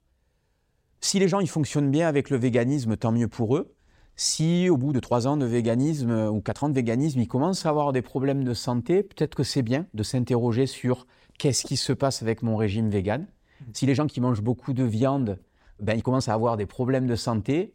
Si les gens ils fonctionnent bien avec le véganisme, tant mieux pour eux. Si au bout de trois ans de véganisme ou quatre ans de véganisme, il commence à avoir des problèmes de santé, peut-être que c'est bien de s'interroger sur qu'est-ce qui se passe avec mon régime végan. Si les gens qui mangent beaucoup de viande, ben, ils commencent à avoir des problèmes de santé,